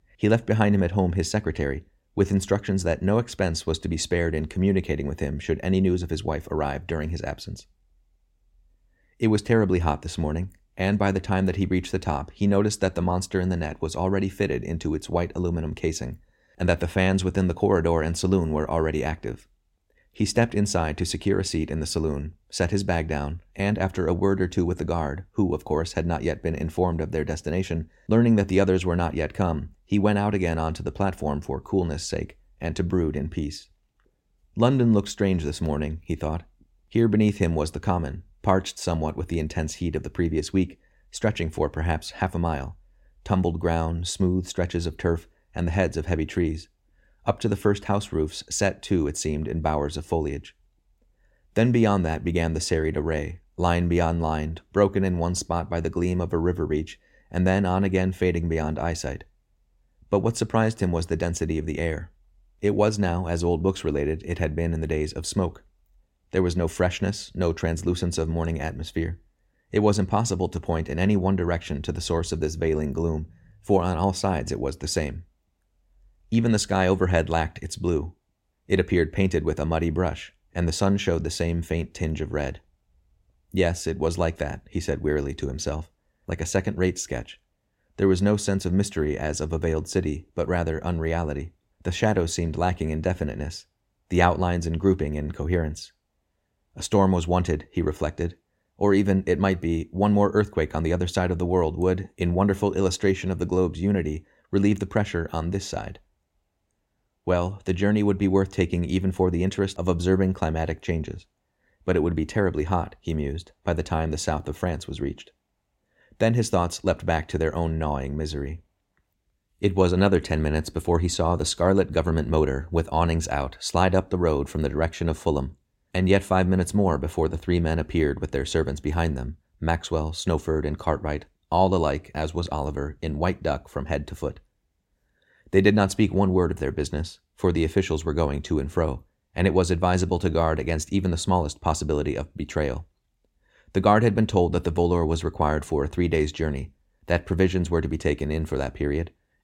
He left behind him at home his secretary. With instructions that no expense was to be spared in communicating with him should any news of his wife arrive during his absence. It was terribly hot this morning, and by the time that he reached the top, he noticed that the monster in the net was already fitted into its white aluminum casing, and that the fans within the corridor and saloon were already active. He stepped inside to secure a seat in the saloon, set his bag down, and after a word or two with the guard, who, of course, had not yet been informed of their destination, learning that the others were not yet come, he went out again onto the platform for coolness' sake, and to brood in peace. London looked strange this morning, he thought. Here beneath him was the common, parched somewhat with the intense heat of the previous week, stretching for perhaps half a mile tumbled ground, smooth stretches of turf, and the heads of heavy trees, up to the first house roofs, set too, it seemed, in bowers of foliage. Then beyond that began the serried array, line beyond line, broken in one spot by the gleam of a river reach, and then on again fading beyond eyesight. But what surprised him was the density of the air. It was now, as old books related, it had been in the days of smoke. There was no freshness, no translucence of morning atmosphere. It was impossible to point in any one direction to the source of this veiling gloom, for on all sides it was the same. Even the sky overhead lacked its blue. It appeared painted with a muddy brush, and the sun showed the same faint tinge of red. Yes, it was like that, he said wearily to himself like a second rate sketch. There was no sense of mystery as of a veiled city, but rather unreality. The shadows seemed lacking in definiteness, the outlines in grouping in coherence. A storm was wanted, he reflected. Or even, it might be, one more earthquake on the other side of the world would, in wonderful illustration of the globe's unity, relieve the pressure on this side. Well, the journey would be worth taking even for the interest of observing climatic changes. But it would be terribly hot, he mused, by the time the south of France was reached. Then his thoughts leapt back to their own gnawing misery. It was another ten minutes before he saw the scarlet government motor, with awnings out, slide up the road from the direction of Fulham, and yet five minutes more before the three men appeared with their servants behind them Maxwell, Snowford, and Cartwright, all alike, as was Oliver, in white duck from head to foot. They did not speak one word of their business, for the officials were going to and fro, and it was advisable to guard against even the smallest possibility of betrayal. The guard had been told that the Volor was required for a three days journey, that provisions were to be taken in for that period,